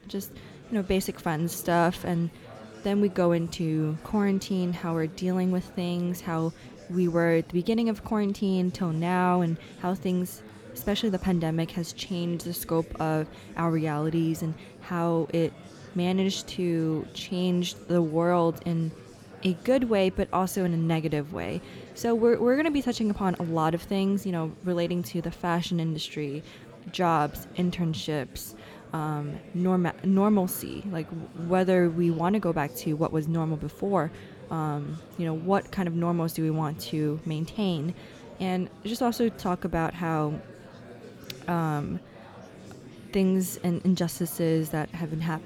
just you know basic friends stuff and then we go into quarantine how we're dealing with things how we were at the beginning of quarantine till now and how things Especially the pandemic has changed the scope of our realities and how it managed to change the world in a good way, but also in a negative way. So, we're, we're going to be touching upon a lot of things, you know, relating to the fashion industry, jobs, internships, um, norma- normalcy, like whether we want to go back to what was normal before, um, you know, what kind of normals do we want to maintain, and just also talk about how. Um things and injustices that have been